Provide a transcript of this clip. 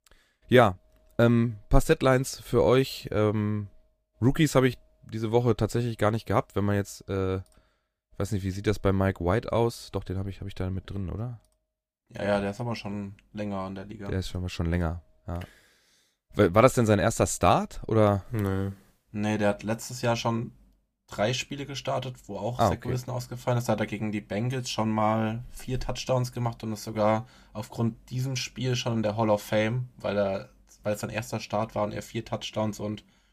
Ja. Ähm, paar Setlines für euch. Ähm, Rookies habe ich diese Woche tatsächlich gar nicht gehabt. Wenn man jetzt äh, weiß nicht, wie sieht das bei Mike White aus? Doch, den habe ich, hab ich da mit drin, oder? Ja, ja, der ist aber schon länger in der Liga. Der ist schon, aber schon länger, ja. war, war das denn sein erster Start? Oder? Nö. Nee, der hat letztes Jahr schon drei Spiele gestartet, wo auch ah, okay. größten ausgefallen ist. Da hat er gegen die Bengals schon mal vier Touchdowns gemacht und ist sogar aufgrund diesem Spiel schon in der Hall of Fame, weil er weil es sein erster Start war und er vier Touchdowns und